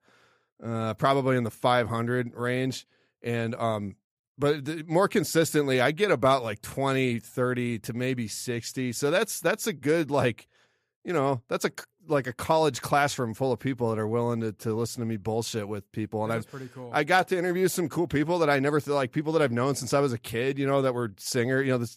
probably in the 500 range and um but the, more consistently i get about like 20 30 to maybe 60 so that's that's a good like you know that's a like a college classroom full of people that are willing to, to listen to me bullshit with people and I pretty cool. I got to interview some cool people that I never thought like people that I've known since I was a kid, you know, that were singer. You know, this